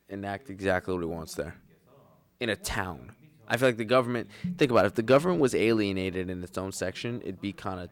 enact exactly what it wants there in a town I feel like the government think about it if the government was alienated in its own section it'd be kind of